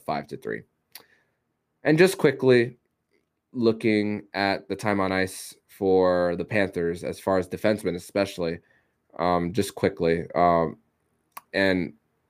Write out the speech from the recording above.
five to three. And just quickly, looking at the time on ice for the Panthers as far as defensemen, especially, um, just quickly, um, and